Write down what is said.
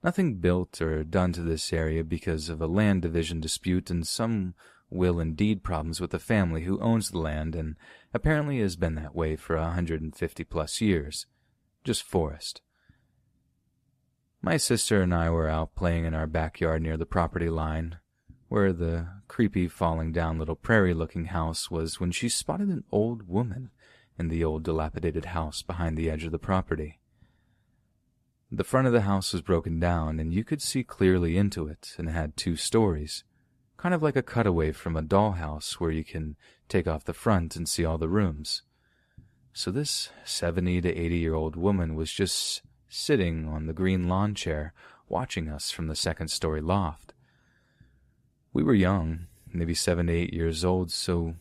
nothing built or done to this area because of a land division dispute and some will and deed problems with the family who owns the land and apparently has been that way for a hundred and fifty plus years, just forest. My sister and I were out playing in our backyard near the property line, where the creepy falling down little prairie looking house was, when she spotted an old woman. In the old dilapidated house behind the edge of the property. The front of the house was broken down, and you could see clearly into it, and it had two stories, kind of like a cutaway from a doll house where you can take off the front and see all the rooms. So this seventy to eighty year old woman was just sitting on the green lawn chair watching us from the second story loft. We were young, maybe seven to eight years old, so